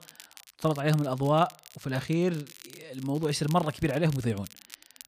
تطلع عليهم الاضواء في الاخير الموضوع يصير مره كبير عليهم ويضيعون